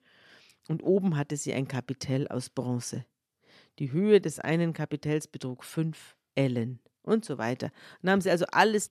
Und oben hatte sie ein Kapitell aus Bronze. Die Höhe des einen Kapitells betrug fünf Ellen und so weiter. nahm sie also alles